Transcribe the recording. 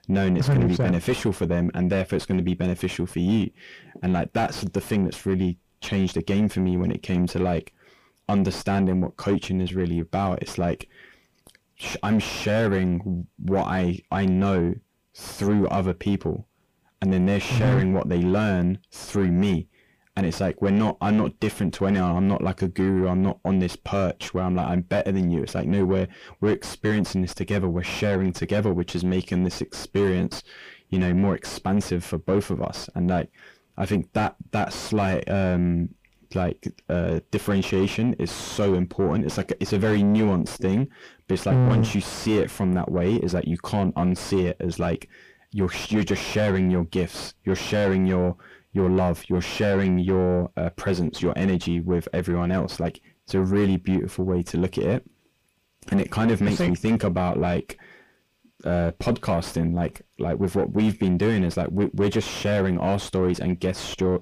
knowing it's 100%. going to be beneficial for them and therefore it's going to be beneficial for you. And like that's the thing that's really changed the game for me when it came to like understanding what coaching is really about. It's like sh- I'm sharing what I I know through other people and then they're sharing mm-hmm. what they learn through me and it's like we're not i'm not different to anyone i'm not like a guru i'm not on this perch where i'm like i'm better than you it's like no we are we're experiencing this together we're sharing together which is making this experience you know more expansive for both of us and like i think that that's like um like uh differentiation is so important it's like it's a very nuanced thing but it's like mm. once you see it from that way is like you can't unsee it as like you're you're just sharing your gifts you're sharing your your love, you're sharing your uh, presence, your energy with everyone else. Like it's a really beautiful way to look at it, and it kind of makes think- me think about like uh, podcasting. Like like with what we've been doing is like we, we're just sharing our stories and guest st-